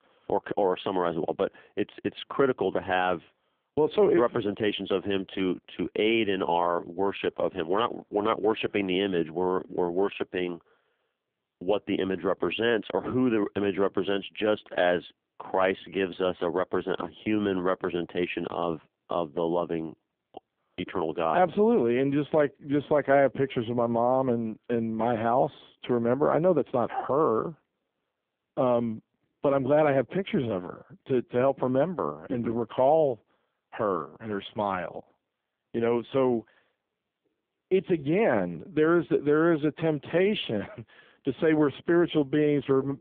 or or summarize it well but it's it's critical to have well, so if, representations of him to to aid in our worship of him. We're not we're not worshiping the image. We're we're worshiping what the image represents or who the image represents. Just as Christ gives us a represent a human representation of of the loving eternal God. Absolutely, and just like just like I have pictures of my mom and in, in my house to remember. I know that's not her, um, but I'm glad I have pictures of her to to help remember and mm-hmm. to recall her and her smile you know so it's again there is there is a temptation to say we're spiritual beings we're,